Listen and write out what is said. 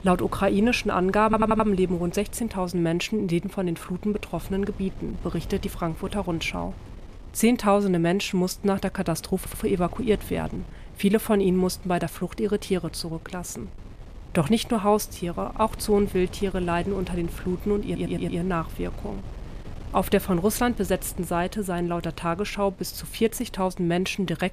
Laut ukrainischen Angaben leben rund 16.000 Menschen in den von den Fluten betroffenen Gebieten, berichtet die Frankfurter Rundschau. Zehntausende Menschen mussten nach der Katastrophe evakuiert werden. Viele von ihnen mussten bei der Flucht ihre Tiere zurücklassen. Doch nicht nur Haustiere, auch Zoo- Zonen- und Wildtiere leiden unter den Fluten und ihren Nachwirkungen. Auf der von Russland besetzten Seite seien laut der Tagesschau bis zu 40.000 Menschen